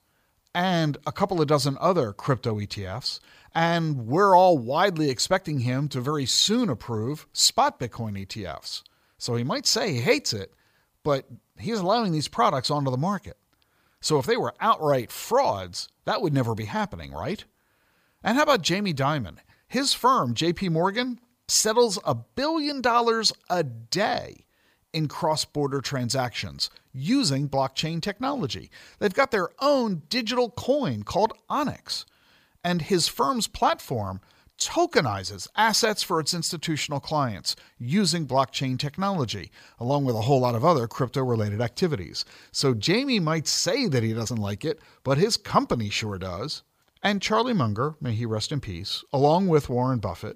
and a couple of dozen other crypto ETFs, and we're all widely expecting him to very soon approve spot Bitcoin ETFs. So he might say he hates it, but he's allowing these products onto the market. So if they were outright frauds, that would never be happening, right? And how about Jamie Diamond? His firm, JP Morgan, settles a billion dollars a day in cross-border transactions using blockchain technology. They've got their own digital coin called Onyx, and his firm's platform tokenizes assets for its institutional clients using blockchain technology along with a whole lot of other crypto-related activities. So Jamie might say that he doesn't like it, but his company sure does, and Charlie Munger, may he rest in peace, along with Warren